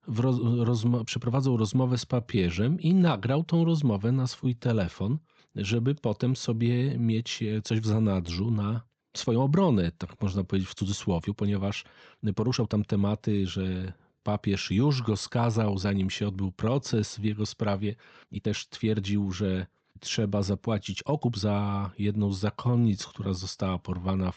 roz- rozma- przeprowadzał rozmowę z papieżem i nagrał tą rozmowę na swój telefon żeby potem sobie mieć coś w zanadrzu na Swoją obronę, tak można powiedzieć w cudzysłowiu, ponieważ poruszał tam tematy, że papież już go skazał, zanim się odbył proces w jego sprawie, i też twierdził, że trzeba zapłacić okup za jedną z zakonnic, która została porwana